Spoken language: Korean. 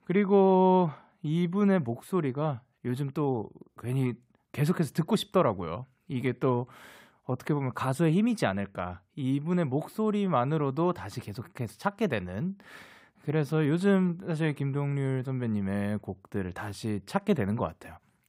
그리고 이분의 목소리가 요즘 또 괜히 계속해서 듣고 싶더라고요. 이게 또, 어떻게 보면 가수의 힘이지 않을까 이분의 목소리만으로도 다시 계속해서 찾게 되는 그래서 요즘 사실 김동률 선배님의 곡들을 다시 찾게 되는 것 같아요